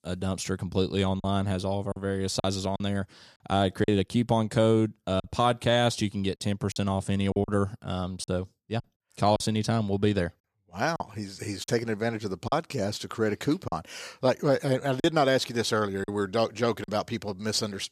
a dumpster completely online. Has all of our various sizes on there. I created a coupon code a podcast. You can get ten percent off any order. um So yeah, call us anytime. We'll be there. Wow, he's he's taking advantage of the podcast to create a coupon. Like I did not ask you this earlier. We are joking about people